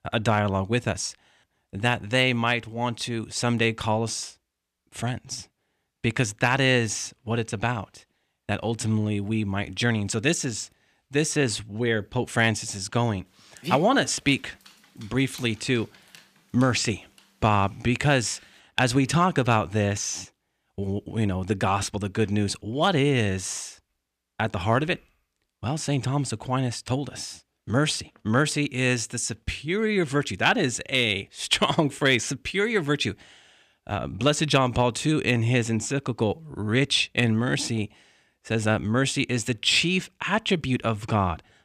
a dialogue with us, that they might want to someday call us friends, because that is what it's about. That ultimately we might journey. And so this is this is where Pope Francis is going. I want to speak briefly to mercy bob because as we talk about this you know the gospel the good news what is at the heart of it well st thomas aquinas told us mercy mercy is the superior virtue that is a strong phrase superior virtue uh, blessed john paul ii in his encyclical rich in mercy says that mercy is the chief attribute of god